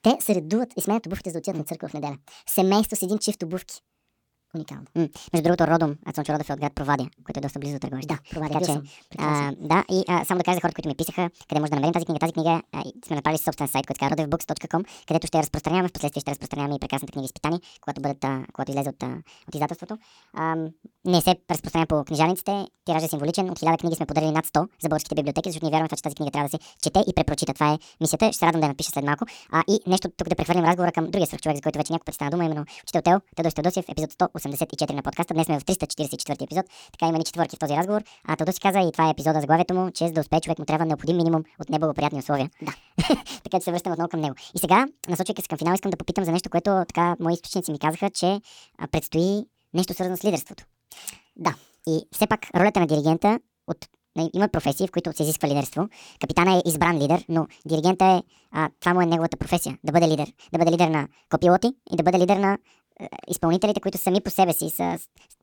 Те се редуват и сменят обувките, за да отидат на църква в неделя. Семейство с един чифт обувки уникално. М- между другото родом от Сончо е от град Провадия, който е доста близо до търговещата. Да, Провадия бил че, съм, а, да и а, само да кажа за хората, които ми писаха, къде може да намерим тази книга, тази книга а, и сме направили собствен сайт, който се казва rodevbooks.com, където ще я разпространяваме, в последствие ще разпространяваме и прекрасната книга изпитани, когато бъдат, а, когато излезе от, а, от издателството, а, не се разпространява по книжарниците, и символичен. От хиляда книги сме подарили над 100 за българските библиотеки, защото ние вярваме това, че тази книга трябва да се чете и препрочита. Това е мисията. Ще се радвам да я напиша след малко. А и нещо тук да прехвърлим разговора към другия свръхчовек, за който вече няколко пъти стана дума, именно учител Тео. Теодос Теодосив е епизод 184 на подкаста. Днес сме в 344 епизод. Така има ни четворки в този разговор. А Теодос каза и това е епизода за главето му, че за да успее човек му трябва необходим минимум от неблагоприятни условия. Да. така че се връщам отново към него. И сега, насочвайки се към финал, искам да попитам за нещо, което, така, мои източници ми казаха, че предстои нещо свързано с лидерството. Да. И все пак ролята на диригента от... Има професии, в които се изисква лидерство. Капитана е избран лидер, но диригента е... А, това му е неговата професия. Да бъде лидер. Да бъде лидер на копилоти и да бъде лидер на а, изпълнителите, които сами по себе си са